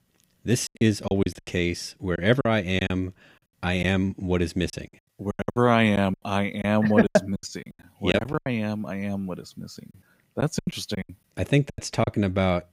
This is always the case wherever I am. I am what is missing. Wherever I am, I am what is missing. yep. Wherever I am, I am what is missing. That's interesting. I think that's talking about